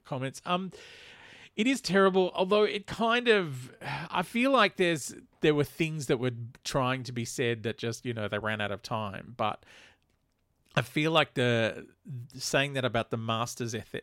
comments um it is terrible although it kind of i feel like there's there were things that were trying to be said that just you know they ran out of time but i feel like the saying that about the master's eth-